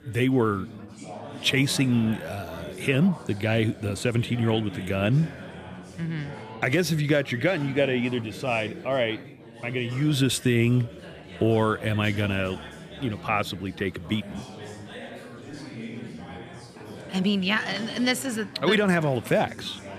they were chasing uh, him the guy the seventeen year old with the gun mm-hmm I guess if you got your gun, you got to either decide, all right, am I going to use this thing or am I going to, you know, possibly take a beating. I mean, yeah, and, and this is a the, We don't have all the facts.